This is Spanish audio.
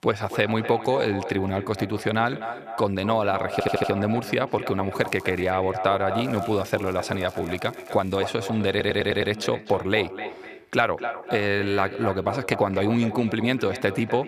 Pues hace muy poco, el Tribunal Constitucional condenó a la región de Murcia porque una mujer que quería abortar allí no pudo hacerlo en la sanidad pública, cuando eso es un derecho por ley. Claro, eh, la, lo que pasa es que cuando hay un incumplimiento de este tipo,